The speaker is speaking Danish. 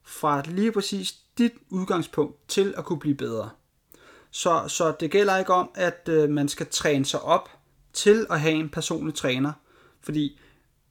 fra lige præcis dit udgangspunkt til at kunne blive bedre. Så, så det gælder ikke om, at øh, man skal træne sig op til at have en personlig træner. Fordi